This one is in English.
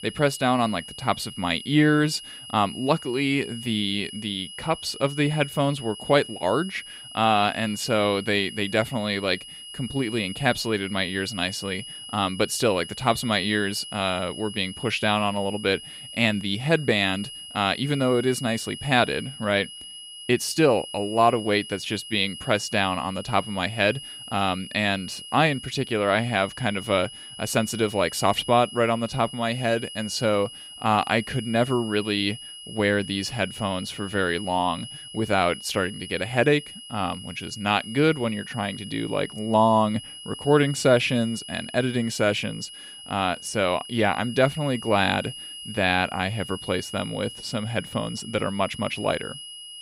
they press down on like the tops of my ears um luckily the the cups of the headphones were quite large uh and so they they definitely like completely encapsulated my ears nicely um but still, like the tops of my ears uh were being pushed down on a little bit, and the headband uh even though it is nicely padded, right. It's still a lot of weight that's just being pressed down on the top of my head. Um, and I in particular, I have kind of a, a sensitive like soft spot right on the top of my head. And so uh, I could never really wear these headphones for very long without starting to get a headache, um, which is not good when you're trying to do like long recording sessions and editing sessions. Uh, so yeah, I'm definitely glad that I have replaced them with some headphones that are much, much lighter.